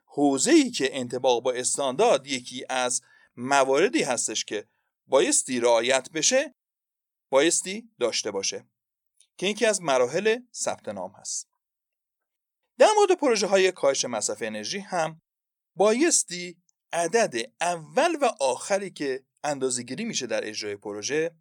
حوزه ای که انتباق با استاندارد یکی از مواردی هستش که بایستی رعایت بشه بایستی داشته باشه که یکی از مراحل ثبت نام هست در مورد پروژه های کاهش مصرف انرژی هم بایستی عدد اول و آخری که اندازه میشه در اجرای پروژه